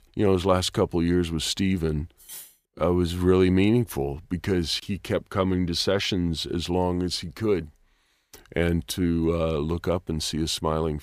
You know, his last couple of years with Steven uh, was really meaningful because he kept coming to sessions as long as he could, and to uh look up and see a smiling